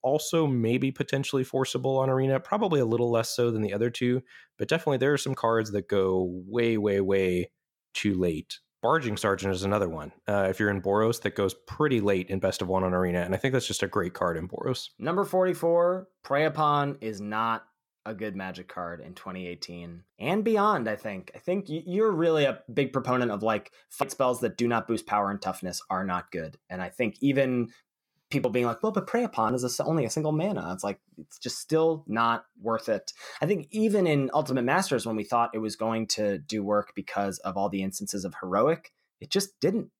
also may be potentially forcible on Arena, probably a little less so than the other two, but definitely there are some cards that go way, way, way too late. Barging Sergeant is another one, uh, if you're in Boros, that goes pretty late in Best of One on Arena, and I think that's just a great card in Boros. Number 44, Prey Upon, is not a good magic card in 2018, and beyond, I think. I think you're really a big proponent of, like, fight spells that do not boost power and toughness are not good, and I think even... People being like, well, but prey upon is a, only a single mana. It's like it's just still not worth it. I think even in Ultimate Masters, when we thought it was going to do work because of all the instances of heroic, it just didn't.